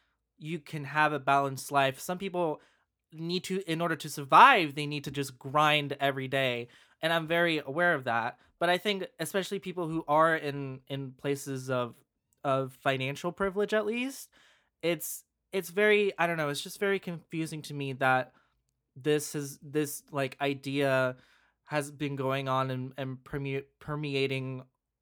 you can have a balanced life some people need to in order to survive they need to just grind every day. And I'm very aware of that, but I think especially people who are in, in places of of financial privilege, at least, it's it's very I don't know, it's just very confusing to me that this has this like idea has been going on and and perme- permeating